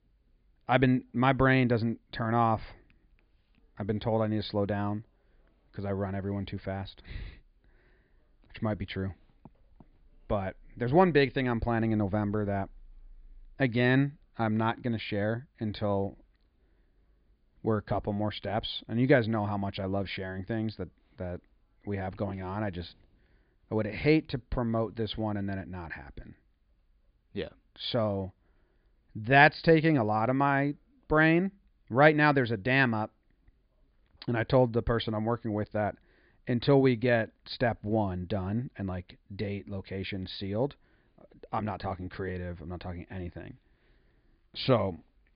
I've been my brain doesn't turn off. I've been told I need to slow down cuz I run everyone too fast. Which might be true. But there's one big thing I'm planning in November that again, I'm not going to share until we're a couple more steps. And you guys know how much I love sharing things that that we have going on. I just I would hate to promote this one and then it not happen. Yeah. So that's taking a lot of my brain. Right now there's a dam up. And I told the person I'm working with that until we get step one done and like date, location sealed, I'm not talking creative. I'm not talking anything. So